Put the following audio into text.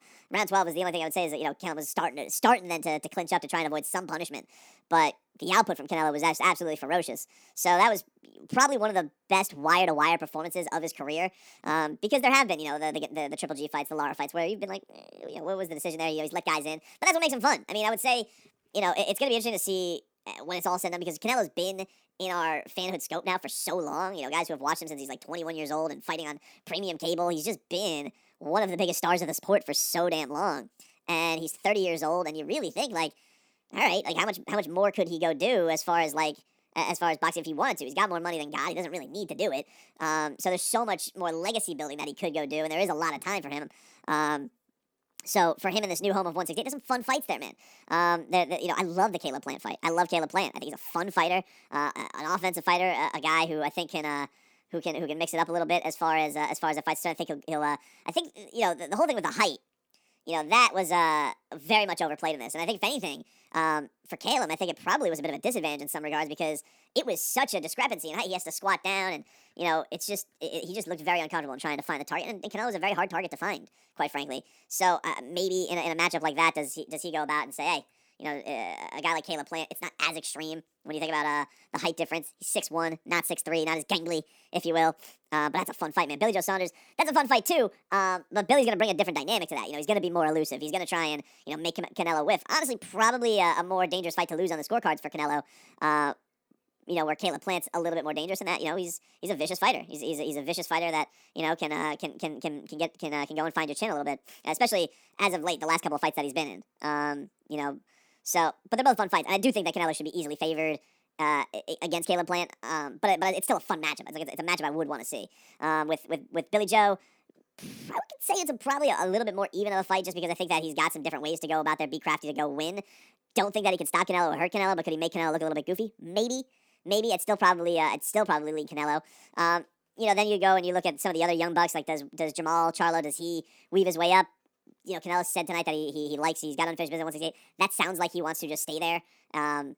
Round 12 was the only thing I would say is that, you know, Canelo was starting to, starting then to to clinch up to try and avoid some punishment. But the output from Canelo was absolutely ferocious. So that was probably one of the best wire-to-wire performances of his career. Um, because there have been, you know, the Triple the, the, the G fights, the Lara fights, where you've been like, you know, what was the decision there? You know, he's let guys in. But that's what makes him fun. I mean, I would say... You know, it's gonna be interesting to see when it's all said and done because Canelo's been in our fanhood scope now for so long. You know, guys who have watched him since he's like twenty one years old and fighting on premium cable, he's just been one of the biggest stars of the sport for so damn long. And he's thirty years old, and you really think like, all right, like how much how much more could he go do as far as like as far as boxing, if he wanted to, he's got more money than God. He doesn't really need to do it. Um, so there's so much more legacy building that he could go do, and there is a lot of time for him. Um, so for him in this new home of 168, there's some fun fights there, man. Um, there, you know, I love the Caleb Plant fight. I love Caleb Plant. I think he's a fun fighter, uh, an offensive fighter, a, a guy who I think can. Uh, who can who can mix it up a little bit as far as uh, as far as the fights? So I think he'll he'll. Uh, I think you know the, the whole thing with the height, you know that was uh, very much overplayed in this. And I think if anything, um, for Caleb, I think it probably was a bit of a disadvantage in some regards because it was such a discrepancy in height. He has to squat down, and you know it's just it, it, he just looked very uncomfortable in trying to find the target. And, and Canelo was a very hard target to find quite frankly so uh, maybe in a, in a matchup like that does he does he go about and say hey you know uh, a guy like caleb plant it's not as extreme when you think about uh, the height difference he's 6'1 not 6'3 not as gangly if you will uh, but that's a fun fight man billy joe saunders that's a fun fight too uh, but billy's gonna bring a different dynamic to that you know he's gonna be more elusive he's gonna try and you know, make can- Canelo whiff. Honestly, probably uh, a more dangerous fight to lose on the scorecards for Canelo. Uh, you know, where Caleb plants a little bit more dangerous than that. You know, he's he's a vicious fighter. He's he's a, he's a vicious fighter that you know can uh, can can can can get can uh, can go and find your chin a little bit, especially as of late, the last couple of fights that he's been in. Um, You know. So, but they're both fun fights, and I do think that Canelo should be easily favored uh, against Caleb Plant. Um, but but it's still a fun matchup. It's like it's, it's a matchup I would want to see Um with with with Billy Joe. I would say it's a, probably a, a little bit more even of a fight, just because I think that he's got some different ways to go about there, be crafty to go win. Don't think that he could can stop Canelo or hurt Canelo, but could he make Canelo look a little bit goofy? Maybe. Maybe it's still probably uh, it's still probably lead Canelo, um, you know. Then you go and you look at some of the other young bucks. Like does does Jamal Charlo? Does he weave his way up? You know, Canelo said tonight that he he, he likes he's got unfinished business at 168. That sounds like he wants to just stay there. Um,